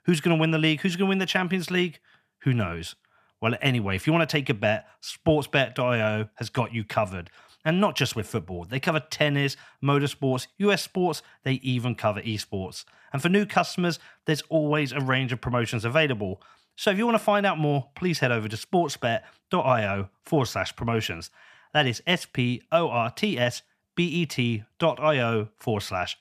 Who's going to win the league? Who's going to win the Champions League? Who knows? Well, anyway, if you want to take a bet, sportsbet.io has got you covered. And not just with football, they cover tennis, motorsports, US sports, they even cover esports. And for new customers, there's always a range of promotions available. So if you want to find out more, please head over to sportsbet.io forward slash promotions. That is S P O R T S B E T dot I O forward slash